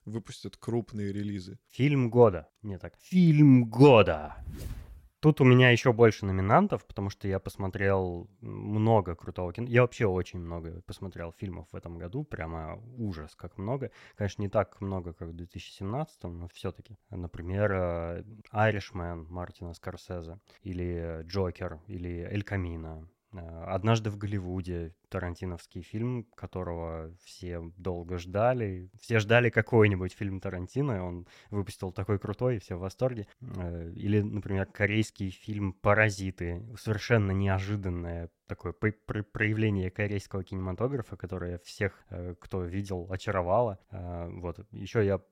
выпустят крупные релизы. Фильм года. Не так. Фильм года. Тут у меня еще больше номинантов, потому что я посмотрел много крутого кино. Я вообще очень много посмотрел фильмов в этом году. Прямо ужас, как много. Конечно, не так много, как в 2017, но все-таки. Например, «Айришмен» Мартина Скорсезе. Или «Джокер». Или «Эль Камино». «Однажды в Голливуде» тарантиновский фильм, которого все долго ждали. Все ждали какой-нибудь фильм Тарантино, и он выпустил такой крутой, и все в восторге. Или, например, корейский фильм «Паразиты». Совершенно неожиданное такое про- про- проявление корейского кинематографа, которое всех, кто видел, очаровало. Вот. Еще я